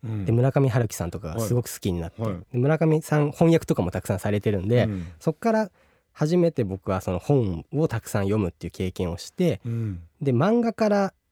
、で村上春樹さんとかがすごく好きになって、はい、村上さん翻訳とかもたくさんされてるんで、はい、そこから初めて僕はその本をたくさん読むっていう経験をして、うん、で漫画から